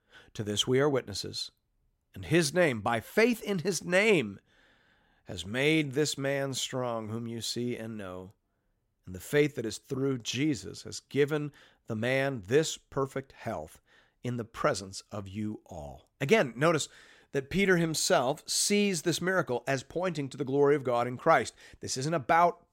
To this we are witnesses. And his name, by faith in his name, has made this man strong, whom you see and know. And the faith that is through Jesus has given the man this perfect health in the presence of you all. Again, notice that Peter himself sees this miracle as pointing to the glory of God in Christ. This isn't about